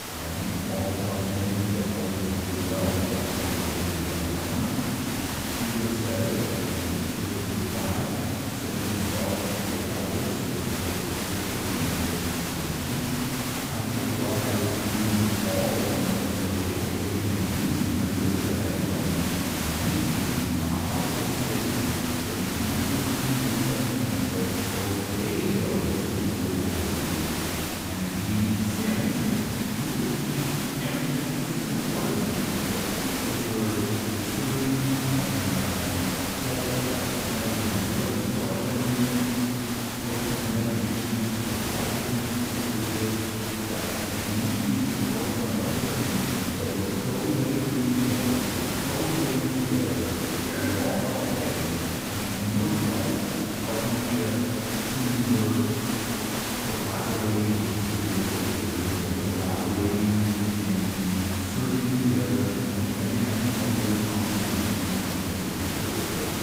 Uh, you know, Paul would tell Timothy that elders rule well. They should be counted worthy of double honor. Uh, Peter said it in 1 Peter 5, submit yourself to your elders. So there's a place of leadership and then a place of submission. I think the author to Hebrews is Paul, even though that's debatable. But even in Hebrews, remember, this is a heavy one. Uh, many people do not like this statement. But in Hebrews 13, verse 17, it says, Obey those who rule over you and be submissive. Yeah. These are keys. Yeah. This, this is important as we're. We're serving uh, in a, a culture like it's never been before, at least for our generation. Uh, post-pandemic issues, the divisiveness that still exists—that we we need to keep at the forefront of our serving. That we're co-laboring together. We're co-laboring together. Yes. We all have our place. Yes. And and words like partnership, teamwork, uh, collaborating, which is really co-laboring, but collaborating in serving together and again i think most of this conversation will be in the context of the church but